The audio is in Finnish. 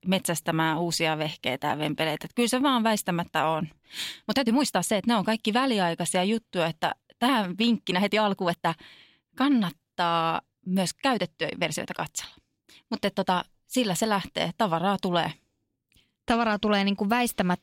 metsästämään uusia vehkeitä ja vempeleitä. Että kyllä se vaan väistämättä on. Mutta täytyy muistaa se, että ne on kaikki väliaikaisia juttuja, että tähän vinkkinä heti alku, että kannattaa myös käytettyä versioita katsella. Mutta tota, sillä se lähtee, tavaraa tulee. Tavaraa tulee niin kuin